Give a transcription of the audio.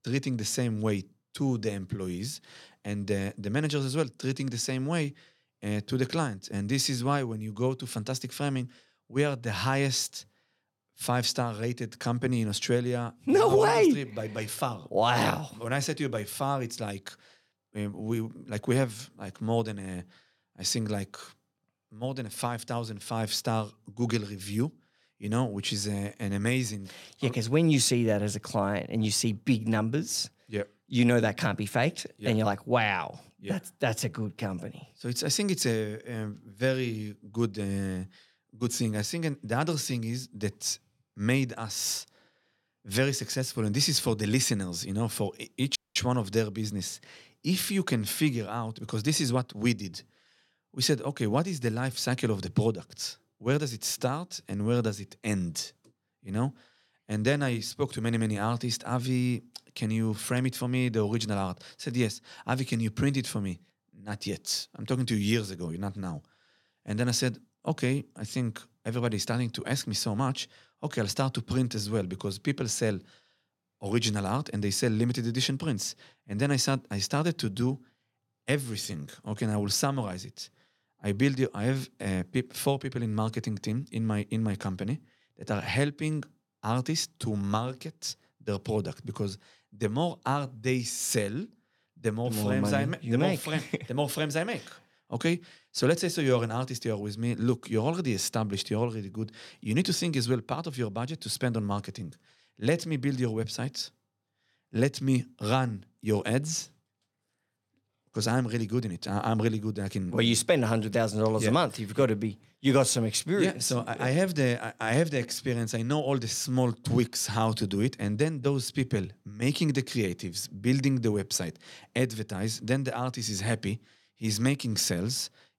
treating the same way to the employees, and uh, the managers as well treating the same way uh, to the clients. And this is why when you go to Fantastic Framing, we are the highest. Five-star rated company in Australia. No honestly, way! By, by far. Wow! When I say to you "by far," it's like um, we like we have like more than a, I think like more than a five thousand five-star Google review. You know, which is a, an amazing. Yeah, because when you see that as a client and you see big numbers, yeah. you know that can't be faked, yeah. and you're like, wow, yeah. that's that's a good company. So it's. I think it's a, a very good uh, good thing. I think and the other thing is that. Made us very successful. And this is for the listeners, you know, for each one of their business. If you can figure out, because this is what we did, we said, okay, what is the life cycle of the products? Where does it start and where does it end? You know? And then I spoke to many, many artists. Avi, can you frame it for me, the original art? I said yes. Avi, can you print it for me? Not yet. I'm talking to you years ago, not now. And then I said, okay, I think everybody's starting to ask me so much okay i'll start to print as well because people sell original art and they sell limited edition prints and then i, start, I started to do everything okay and i will summarize it i build. I have a pe- four people in marketing team in my, in my company that are helping artists to market their product because the more art they sell the more frames i make okay so let's say so you're an artist you're with me look you're already established you're already good you need to think as well part of your budget to spend on marketing let me build your website let me run your ads because i'm really good in it I, i'm really good i can well you spend $100000 yeah. a month you've got to be you got some experience yeah, so yeah. i have the I, I have the experience i know all the small tweaks how to do it and then those people making the creatives building the website advertise then the artist is happy He's making sales.